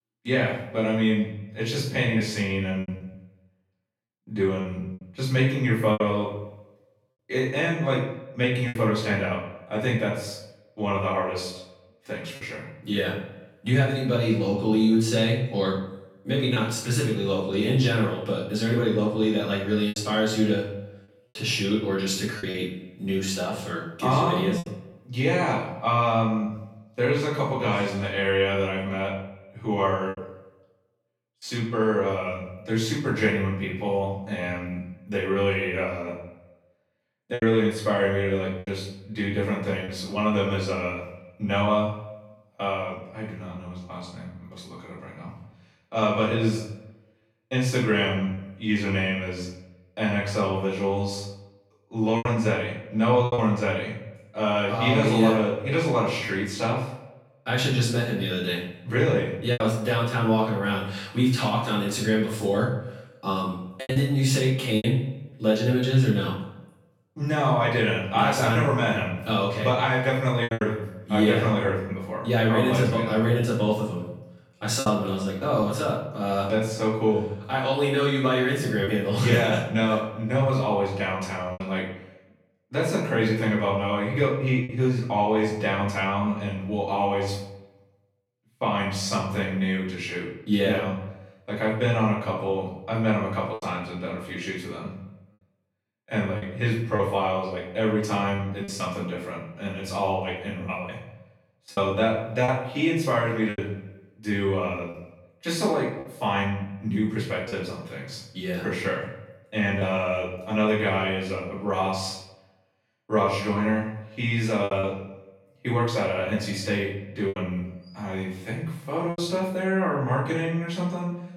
yeah, but I mean, it's just painting a scene and doing just making your photo it, and like making your photo stand out. I think that's one of the hardest things for sure. Yeah. Do you have anybody locally you would say or maybe not specifically locally, in general, but is there anybody locally that like really inspires you to to shoot or just to create new stuff or gives um, you ideas? Yeah. Um there's a couple guys in the area that I've met who are super, uh, they're super genuine people and they really, uh, they really inspiring me to like just do different things. One of them is uh, Noah. Uh, I do not know his last name. I'm about to look it up right now. Uh, but his Instagram username is NXL Visuals Lorenzetti, Noah Lorenzetti. Uh he oh, does a yeah. lot of he does a lot of street stuff. I actually just met him the other day. Really? Yeah, I was downtown walking around. We've talked on Instagram before. Um and didn't you say Kane Legend Images or no? No, I didn't. Last I have never met him. Oh, okay. But I've definitely heard of I've yeah. definitely heard of him before. Yeah, I ran I into like bo- I ran into both of them. I saw them and I was like, "Oh, what's up?" Uh That's so cool. I only know you by your Instagram handle. Yeah. no, Noah's always downtown and like that's the crazy thing about Noah. He go he he's always downtown and will always find something new to shoot. Yeah, you know? like I've been on a couple. I've met him a couple times and done a few shoots with him. And like his profile is like every time it's something different and it's all like in Raleigh. So that that he inspires me to do uh just to like find new perspectives on things. Yeah, for sure. And uh another guy is uh, Ross. Raj Joyner, He's, uh, he works at uh, NC State doing, I think, photo stuff there or marketing or something.